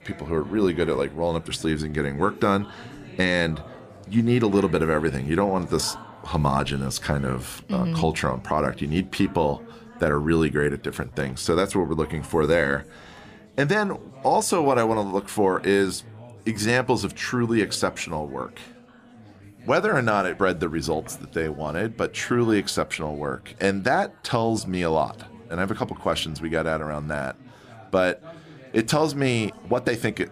people who are really good at like rolling up their sleeves and getting work done. And you need a little bit of everything. You don't want this homogenous kind of uh, mm-hmm. culture on product. You need people that are really great at different things. So that's what we're looking for there. And then also, what I want to look for is examples of truly exceptional work. Whether or not it read the results that they wanted, but truly exceptional work. And that tells me a lot. And I have a couple of questions we got at around that. But it tells me what they think